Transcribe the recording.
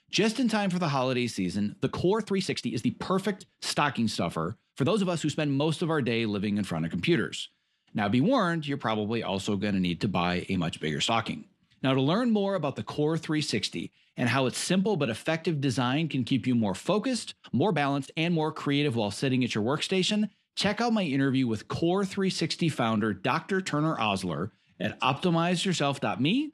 Just in time for the holiday season, the Core 360 is the perfect stocking stuffer for those of us who spend most of our day living in front of computers. Now, be warned, you're probably also going to need to buy a much bigger stocking. Now, to learn more about the Core 360 and how its simple but effective design can keep you more focused, more balanced, and more creative while sitting at your workstation, check out my interview with Core 360 founder Dr. Turner Osler at optimizeyourself.me.